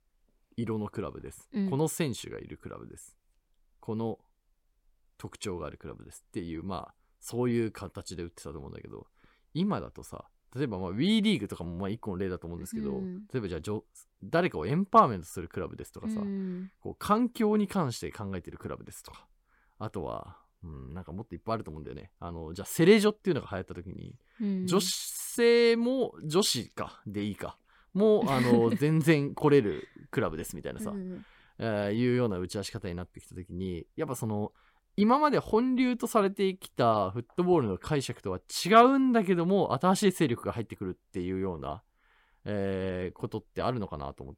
うん、色のクラブです、うん。この選手がいるクラブです。この特徴があるクラブですっていう、まあそういう形で売ってたと思うんだけど、今だとさ、例えばまあウィーリーグとかもまあ一個の例だと思うんですけど、うん、例えばじゃあ誰かをエンパワーメントするクラブですとかさ、うん、こう環境に関して考えてるクラブですとか、あとは、うん、なんかもっといっぱいあると思うんだよね。あの、じゃあ、セレジョっていうのが流行った時に、うん、女性も女子か、でいいか、も、あの、全然来れるクラブです、みたいなさ、うんえー、いうような打ち合わし方になってきた時に、やっぱその、今まで本流とされてきたフットボールの解釈とは違うんだけども、新しい勢力が入ってくるっていうような、えー、ことってあるのかなと思